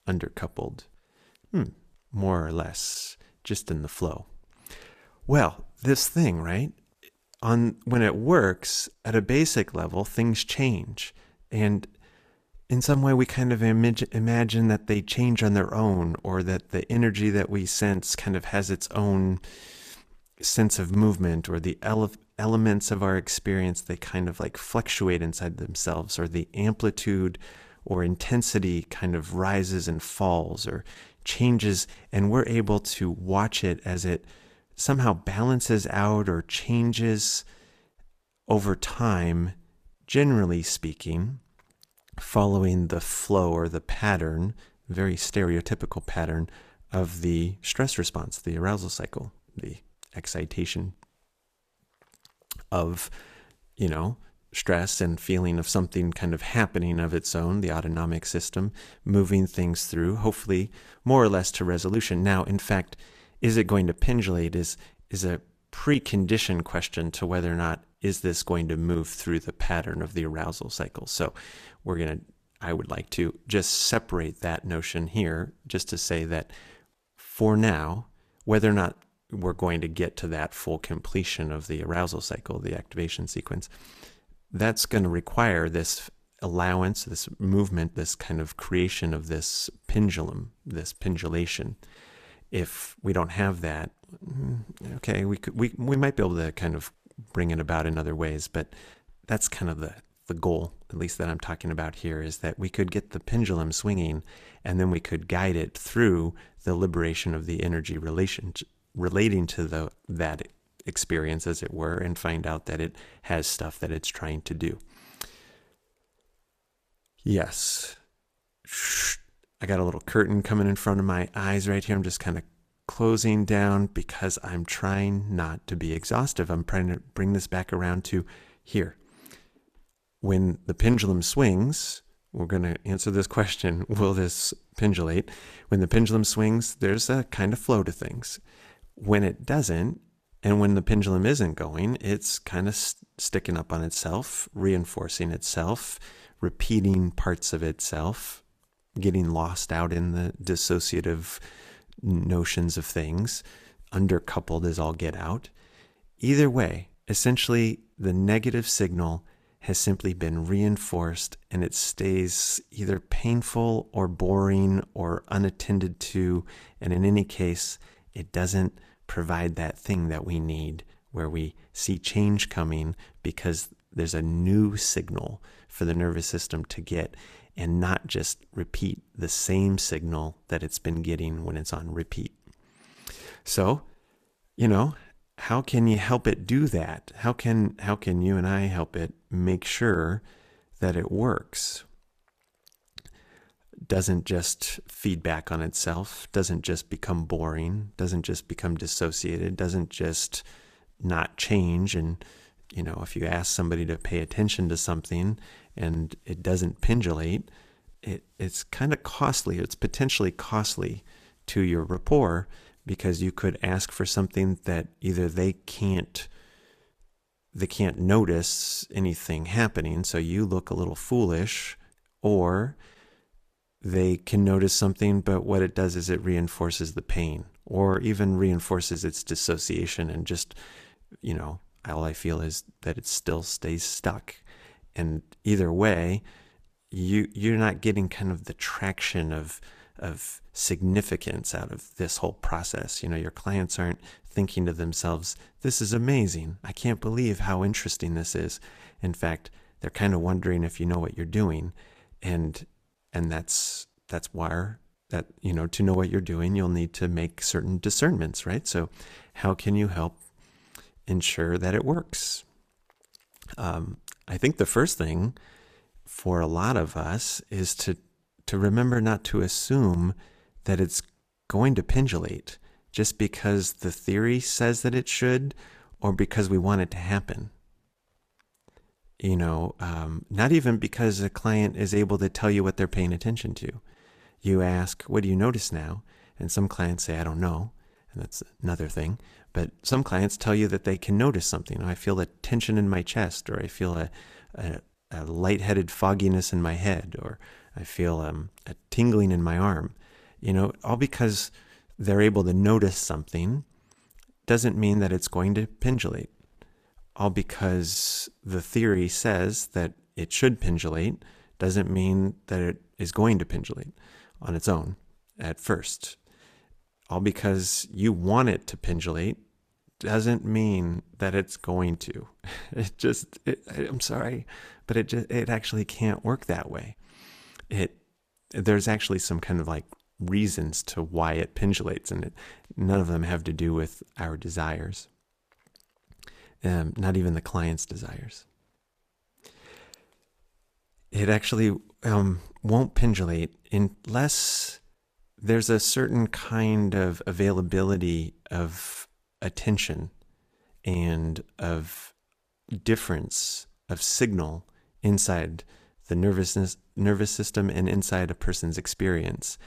undercoupled hmm more or less just in the flow well this thing right on when it works at a basic level things change and in some way we kind of image, imagine that they change on their own or that the energy that we sense kind of has its own Sense of movement or the ele- elements of our experience, they kind of like fluctuate inside themselves, or the amplitude or intensity kind of rises and falls or changes. And we're able to watch it as it somehow balances out or changes over time, generally speaking, following the flow or the pattern, very stereotypical pattern of the stress response, the arousal cycle, the Excitation of, you know, stress and feeling of something kind of happening of its own. The autonomic system moving things through, hopefully more or less to resolution. Now, in fact, is it going to pendulate? Is is a precondition question to whether or not is this going to move through the pattern of the arousal cycle? So, we're gonna. I would like to just separate that notion here, just to say that for now, whether or not we're going to get to that full completion of the arousal cycle, the activation sequence that's going to require this allowance, this movement, this kind of creation of this pendulum, this pendulation. If we don't have that, okay, we could, we, we might be able to kind of bring it about in other ways, but that's kind of the, the goal, at least that I'm talking about here is that we could get the pendulum swinging and then we could guide it through the liberation of the energy relation Relating to the that experience, as it were, and find out that it has stuff that it's trying to do. Yes, I got a little curtain coming in front of my eyes right here. I'm just kind of closing down because I'm trying not to be exhaustive. I'm trying to bring this back around to here. When the pendulum swings, we're going to answer this question: Will this pendulate? When the pendulum swings, there's a kind of flow to things. When it doesn't, and when the pendulum isn't going, it's kind of st- sticking up on itself, reinforcing itself, repeating parts of itself, getting lost out in the dissociative notions of things, undercoupled as all get out. Either way, essentially, the negative signal has simply been reinforced and it stays either painful or boring or unattended to. And in any case, it doesn't provide that thing that we need, where we see change coming because there's a new signal for the nervous system to get and not just repeat the same signal that it's been getting when it's on repeat. So, you know, how can you help it do that? How can, how can you and I help it make sure that it works? doesn't just feedback on itself doesn't just become boring doesn't just become dissociated doesn't just not change and you know if you ask somebody to pay attention to something and it doesn't pendulate it it's kind of costly it's potentially costly to your rapport because you could ask for something that either they can't they can't notice anything happening so you look a little foolish or they can notice something but what it does is it reinforces the pain or even reinforces its dissociation and just you know all i feel is that it still stays stuck and either way you you're not getting kind of the traction of of significance out of this whole process you know your clients aren't thinking to themselves this is amazing i can't believe how interesting this is in fact they're kind of wondering if you know what you're doing and and that's that's why that you know to know what you're doing you'll need to make certain discernments right so how can you help ensure that it works um, I think the first thing for a lot of us is to to remember not to assume that it's going to pendulate just because the theory says that it should or because we want it to happen you know um, not even because a client is able to tell you what they're paying attention to you ask what do you notice now and some clients say i don't know and that's another thing but some clients tell you that they can notice something i feel a tension in my chest or i feel a, a, a light headed fogginess in my head or i feel um, a tingling in my arm you know all because they're able to notice something doesn't mean that it's going to pendulate all because the theory says that it should pendulate doesn't mean that it is going to pendulate on its own at first all because you want it to pendulate doesn't mean that it's going to it just it, i'm sorry but it just it actually can't work that way it there's actually some kind of like reasons to why it pendulates and it, none of them have to do with our desires um, not even the client's desires. It actually um, won't pendulate unless there's a certain kind of availability of attention and of difference of signal inside the nervousness, nervous system and inside a person's experience.